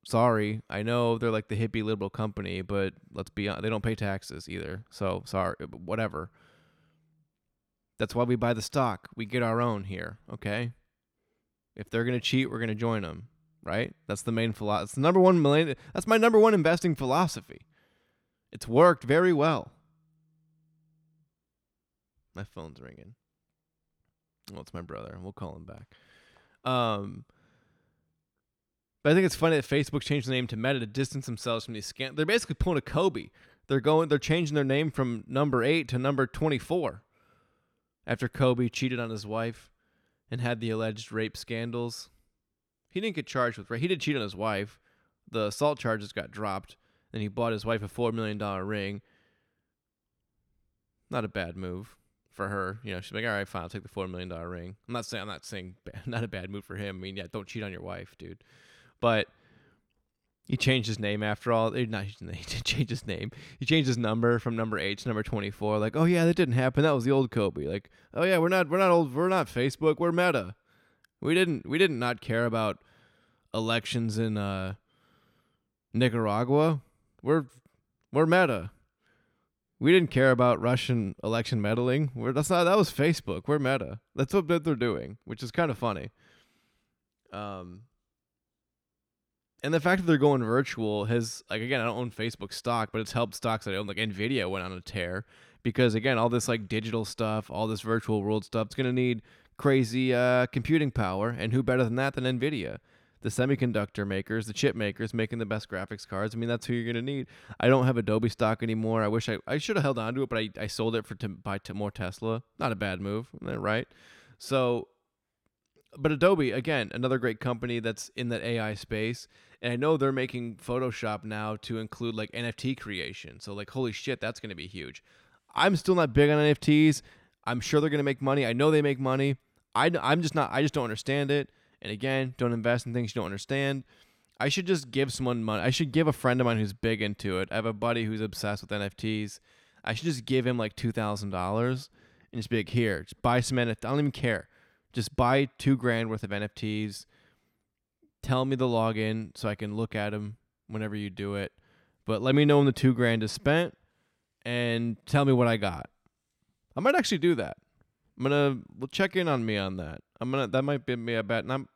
Sorry, I know they're like the hippie liberal company, but let's be—they don't pay taxes either. So sorry, but whatever. That's why we buy the stock. We get our own here, okay? If they're gonna cheat, we're gonna join them, right? That's the main philosophy. The number one— million- that's my number one investing philosophy. It's worked very well. My phone's ringing. Well, it's my brother. We'll call him back. Um. But I think it's funny that Facebook changed the name to Meta to distance themselves from these scams. They're basically pulling a Kobe. They're going, they're changing their name from number eight to number twenty-four. After Kobe cheated on his wife, and had the alleged rape scandals, he didn't get charged with rape. He did cheat on his wife. The assault charges got dropped, and he bought his wife a four million dollar ring. Not a bad move for her, you know. She's like, all right, fine, I'll take the four million dollar ring. I'm not saying I'm not saying bad, not a bad move for him. I mean, yeah, don't cheat on your wife, dude. But he changed his name after all. he didn't change his name. He changed his number from number eight to number twenty-four. Like, oh yeah, that didn't happen. That was the old Kobe. Like, oh yeah, we're not we're not old. We're not Facebook. We're Meta. We didn't we didn't not care about elections in uh Nicaragua. We're we're Meta. We didn't care about Russian election meddling. We're, that's not that was Facebook. We're Meta. That's what they're doing, which is kind of funny. Um. And the fact that they're going virtual has, like, again, I don't own Facebook stock, but it's helped stocks that I own, like Nvidia went on a tear. Because, again, all this, like, digital stuff, all this virtual world stuff, it's going to need crazy uh computing power. And who better than that than Nvidia? The semiconductor makers, the chip makers making the best graphics cards. I mean, that's who you're going to need. I don't have Adobe stock anymore. I wish I, I should have held on to it, but I, I sold it for to buy t- more Tesla. Not a bad move, right? So. But Adobe, again, another great company that's in that AI space, and I know they're making Photoshop now to include like NFT creation. So like, holy shit, that's going to be huge. I'm still not big on NFTs. I'm sure they're going to make money. I know they make money. I am just not. I just don't understand it. And again, don't invest in things you don't understand. I should just give someone money. I should give a friend of mine who's big into it. I have a buddy who's obsessed with NFTs. I should just give him like two thousand dollars and just be like, here, just buy some NFT. I don't even care. Just buy two grand worth of NFTs. Tell me the login so I can look at them whenever you do it. But let me know when the two grand is spent and tell me what I got. I might actually do that. I'm going to, well, check in on me on that. I'm going to, that might be me a bad, and I'm,